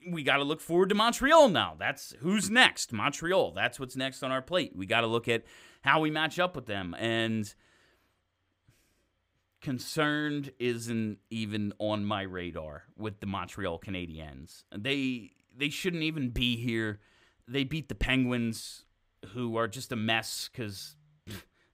we got to look forward to Montreal now. That's who's next? Montreal. That's what's next on our plate. We got to look at how we match up with them. And concerned isn't even on my radar with the Montreal Canadiens. They, they shouldn't even be here. They beat the Penguins, who are just a mess because.